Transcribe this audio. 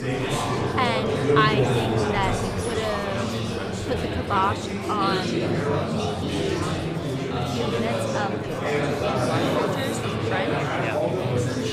And I think that we could have put the kibosh on maybe a few minutes of the the creepy underwater creatures from the trench. Yeah.